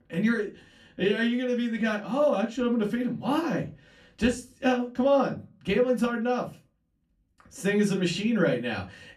and you're are you going to be the guy oh actually i'm going to feed him why just oh, come on gambling's hard enough this thing is a machine right now.